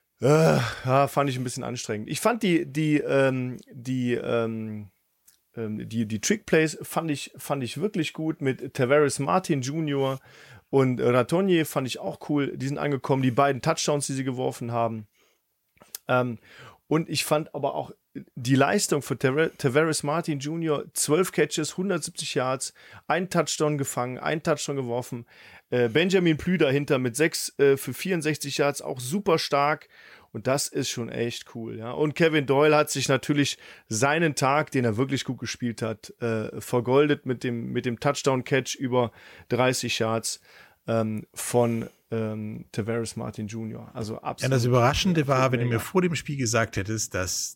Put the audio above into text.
äh, fand ich ein bisschen anstrengend ich fand die die ähm, die, ähm, die die Trick Plays fand ich fand ich wirklich gut mit Tavares Martin Jr. und Ratonier fand ich auch cool die sind angekommen die beiden Touchdowns die sie geworfen haben Und ich fand aber auch die Leistung von Tavares Martin Jr., 12 Catches, 170 Yards, ein Touchdown gefangen, ein Touchdown geworfen, Äh, Benjamin Plü dahinter mit 6, für 64 Yards auch super stark. Und das ist schon echt cool, ja. Und Kevin Doyle hat sich natürlich seinen Tag, den er wirklich gut gespielt hat, äh, vergoldet mit dem, mit dem Touchdown Catch über 30 Yards ähm, von ähm, Tavares Martin Jr. Also, absolut ja, das Überraschende nicht. war, wenn nee, du mir ja. vor dem Spiel gesagt hättest, dass